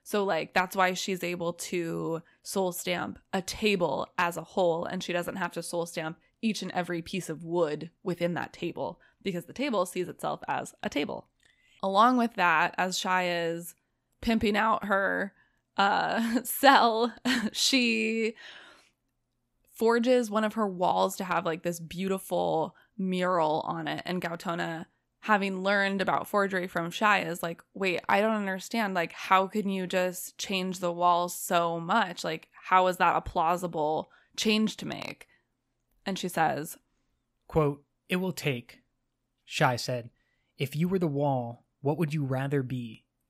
So, like, that's why she's able to soul stamp a table as a whole, and she doesn't have to soul stamp each and every piece of wood within that table because the table sees itself as a table. Along with that, as Shia is pimping out her uh, cell, she forges one of her walls to have like this beautiful mural on it, and Gautona. Having learned about forgery from Shy, is like, wait, I don't understand. Like, how can you just change the wall so much? Like, how is that a plausible change to make? And she says, "Quote, it will take," Shy said. If you were the wall, what would you rather be?